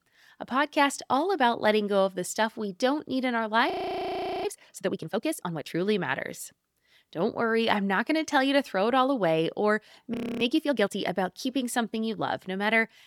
a podcast all about letting go of the stuff we don't need in our lives so that we can focus on what truly matters. Don't worry, I'm not going to tell you to throw it all away or make you feel guilty about keeping something you love, no matter